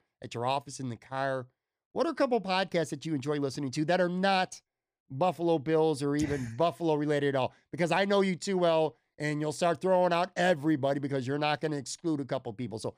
at your office in the car, what are a couple of podcasts that you enjoy listening to that are not Buffalo bills or even Buffalo related at all? Because I know you too well, and you'll start throwing out everybody because you're not going to exclude a couple of people. So